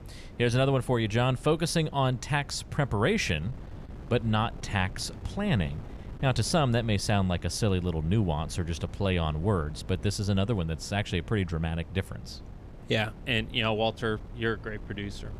Here's another one for you, John. Focusing on tax preparation, but not tax planning. Now to some that may sound like a silly little nuance or just a play on words, but this is another one that's actually a pretty dramatic difference. Yeah. And you know, Walter, you're a great producer.